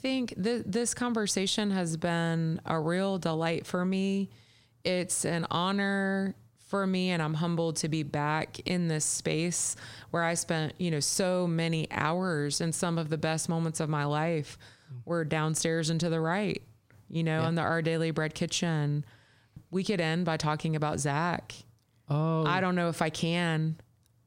th- this conversation has been a real delight for me. It's an honor for me and I'm humbled to be back in this space where I spent you know, so many hours and some of the best moments of my life were downstairs and to the right. you know, yeah. in the our daily bread kitchen, we could end by talking about Zach. Oh, I don't know if I can.